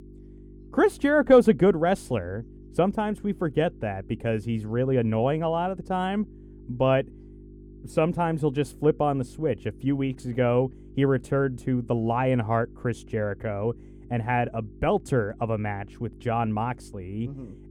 chris jericho's a good wrestler sometimes we forget that because he's really annoying a lot of the time but sometimes he'll just flip on the switch a few weeks ago he returned to the lionheart chris jericho and had a belter of a match with john moxley